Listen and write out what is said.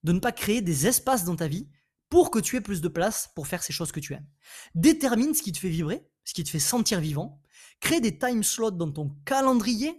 de ne pas créer des espaces dans ta vie pour que tu aies plus de place pour faire ces choses que tu aimes. Détermine ce qui te fait vibrer, ce qui te fait sentir vivant. Crée des time slots dans ton calendrier.